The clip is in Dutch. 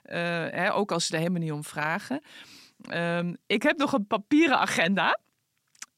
Uh, hè, ook als ze er helemaal niet om vragen. Um, ik heb nog een papieren agenda.